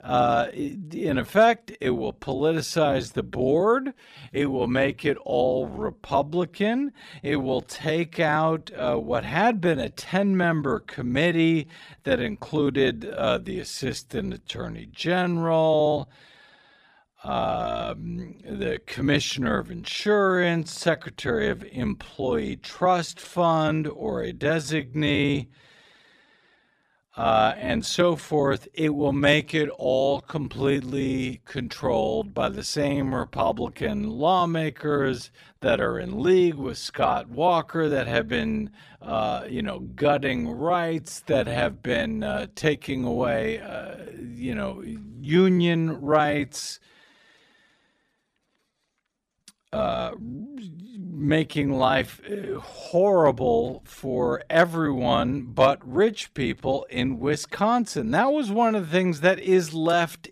in effect, it will politicize the board. It will make it all Republican. It will take out uh, what had been a 10 member committee that included uh, the Assistant Attorney General, um, the Commissioner of Insurance, Secretary of Employee Trust Fund, or a designee. Uh, and so forth it will make it all completely controlled by the same Republican lawmakers that are in league with Scott Walker that have been uh, you know gutting rights that have been uh, taking away uh, you know union rights uh, making life horrible for everyone but rich people in Wisconsin. That was one of the things that is left